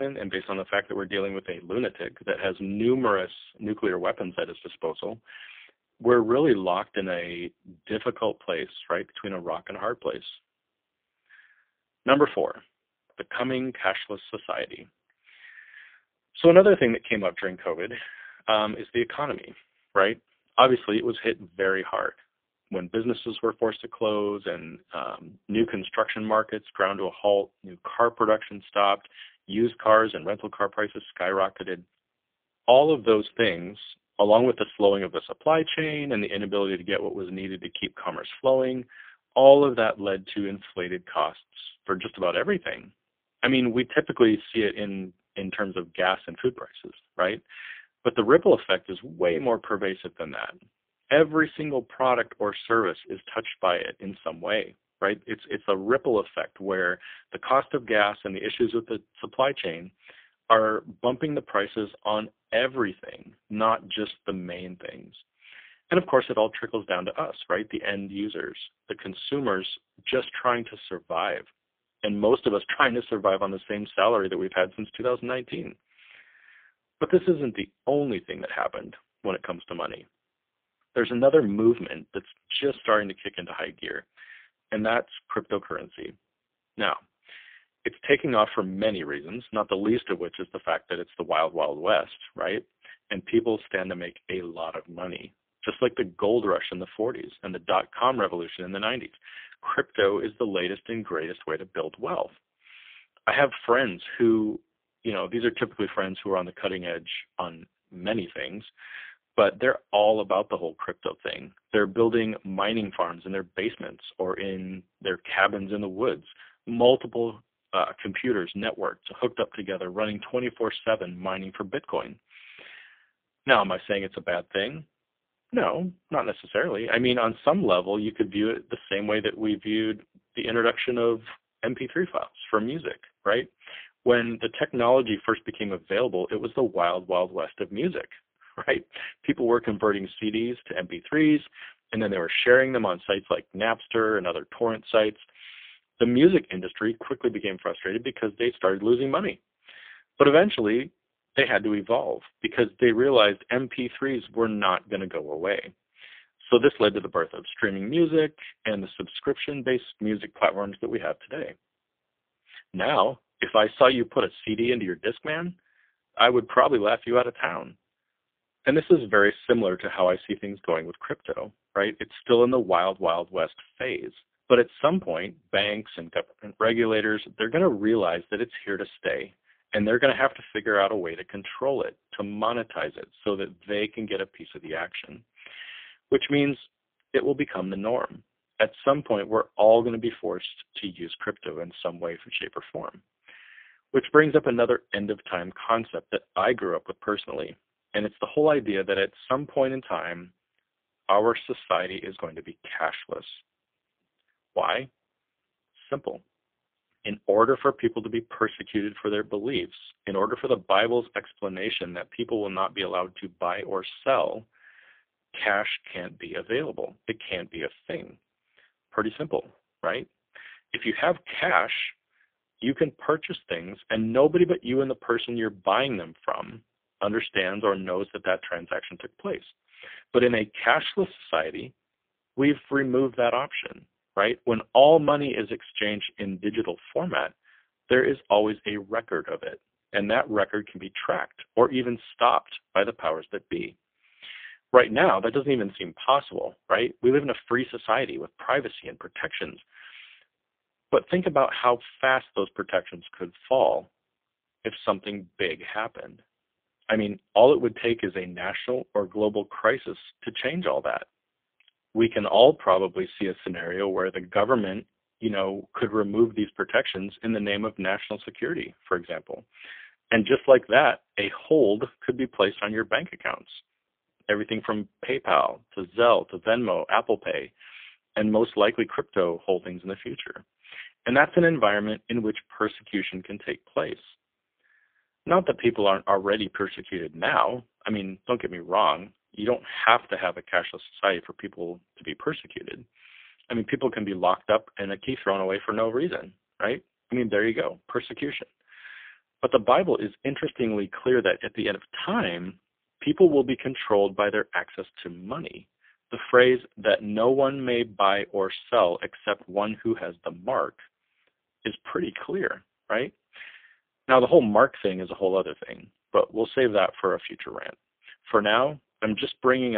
and based on the fact that we're dealing with a lunatic that has numerous nuclear weapons at his disposal, we're really locked in a difficult place, right? Between a rock and a hard place. Number four, the coming cashless society. So, another thing that came up during COVID um, is the economy, right? Obviously, it was hit very hard when businesses were forced to close and um, new construction markets ground to a halt new car production stopped used cars and rental car prices skyrocketed all of those things along with the slowing of the supply chain and the inability to get what was needed to keep commerce flowing all of that led to inflated costs for just about everything i mean we typically see it in in terms of gas and food prices right but the ripple effect is way more pervasive than that Every single product or service is touched by it in some way, right? It's, it's a ripple effect where the cost of gas and the issues with the supply chain are bumping the prices on everything, not just the main things. And of course, it all trickles down to us, right? The end users, the consumers just trying to survive. And most of us trying to survive on the same salary that we've had since 2019. But this isn't the only thing that happened when it comes to money. There's another movement that's just starting to kick into high gear, and that's cryptocurrency. Now, it's taking off for many reasons, not the least of which is the fact that it's the wild, wild west, right? And people stand to make a lot of money, just like the gold rush in the 40s and the dot com revolution in the 90s. Crypto is the latest and greatest way to build wealth. I have friends who, you know, these are typically friends who are on the cutting edge on many things. But they're all about the whole crypto thing. They're building mining farms in their basements or in their cabins in the woods, multiple uh, computers networked, hooked up together, running 24 7 mining for Bitcoin. Now, am I saying it's a bad thing? No, not necessarily. I mean, on some level, you could view it the same way that we viewed the introduction of MP3 files for music, right? When the technology first became available, it was the wild, wild west of music right people were converting CDs to mp3s and then they were sharing them on sites like napster and other torrent sites the music industry quickly became frustrated because they started losing money but eventually they had to evolve because they realized mp3s were not going to go away so this led to the birth of streaming music and the subscription based music platforms that we have today now if i saw you put a cd into your discman i would probably laugh you out of town and this is very similar to how i see things going with crypto right it's still in the wild wild west phase but at some point banks and government regulators they're going to realize that it's here to stay and they're going to have to figure out a way to control it to monetize it so that they can get a piece of the action which means it will become the norm at some point we're all going to be forced to use crypto in some way shape or form which brings up another end of time concept that i grew up with personally And it's the whole idea that at some point in time, our society is going to be cashless. Why? Simple. In order for people to be persecuted for their beliefs, in order for the Bible's explanation that people will not be allowed to buy or sell, cash can't be available. It can't be a thing. Pretty simple, right? If you have cash, you can purchase things, and nobody but you and the person you're buying them from. Understands or knows that that transaction took place. But in a cashless society, we've removed that option, right? When all money is exchanged in digital format, there is always a record of it. And that record can be tracked or even stopped by the powers that be. Right now, that doesn't even seem possible, right? We live in a free society with privacy and protections. But think about how fast those protections could fall if something big happened. I mean all it would take is a national or global crisis to change all that. We can all probably see a scenario where the government, you know, could remove these protections in the name of national security, for example, and just like that a hold could be placed on your bank accounts, everything from PayPal to Zelle to Venmo, Apple Pay, and most likely crypto holdings in the future. And that's an environment in which persecution can take place. Not that people aren't already persecuted now. I mean, don't get me wrong. You don't have to have a cashless society for people to be persecuted. I mean, people can be locked up and a key thrown away for no reason, right? I mean, there you go persecution. But the Bible is interestingly clear that at the end of time, people will be controlled by their access to money. The phrase that no one may buy or sell except one who has the mark is pretty clear, right? Now, the whole Mark thing is a whole other thing, but we'll save that for a future rant. For now, I'm just bringing